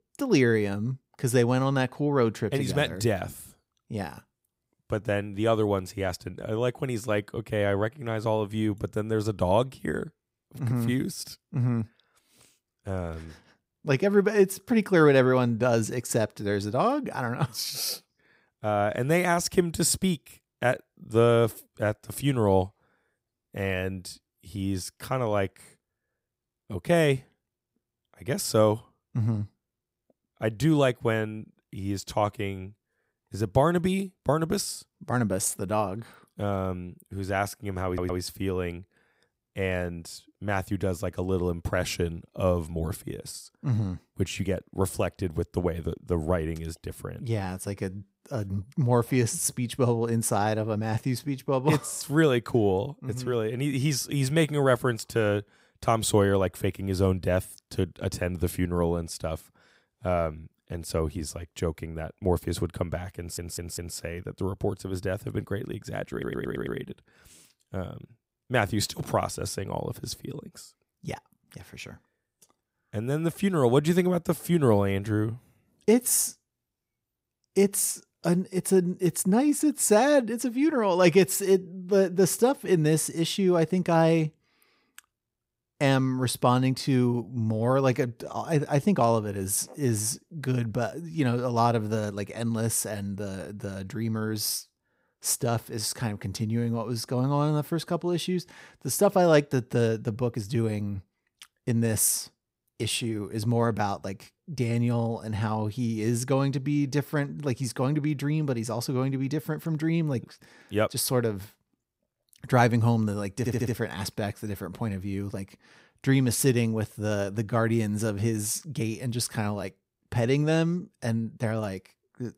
Delirium cuz they went on that cool road trip and together. And he's met Death. Yeah. But then the other ones he has to like when he's like okay, I recognize all of you, but then there's a dog here? I'm mm-hmm. confused. Mhm. Um like everybody it's pretty clear what everyone does except there's a dog i don't know uh, and they ask him to speak at the at the funeral and he's kind of like okay i guess so mm-hmm. i do like when he is talking is it barnaby barnabas barnabas the dog um who's asking him how he's feeling and Matthew does like a little impression of Morpheus, mm-hmm. which you get reflected with the way the, the writing is different. Yeah, it's like a, a Morpheus speech bubble inside of a Matthew speech bubble. It's really cool. Mm-hmm. It's really and he, he's he's making a reference to Tom Sawyer like faking his own death to attend the funeral and stuff. Um and so he's like joking that Morpheus would come back and say that the reports of his death have been greatly exaggerated. Um matthew's still processing all of his feelings yeah yeah for sure and then the funeral what do you think about the funeral andrew it's it's an, it's a it's nice it's sad it's a funeral like it's it. The, the stuff in this issue i think i am responding to more like a, I, I think all of it is is good but you know a lot of the like endless and the the dreamers stuff is kind of continuing what was going on in the first couple issues the stuff i like that the the book is doing in this issue is more about like daniel and how he is going to be different like he's going to be dream but he's also going to be different from dream like yeah just sort of driving home the like different aspects the different point of view like dream is sitting with the the guardians of his gate and just kind of like petting them and they're like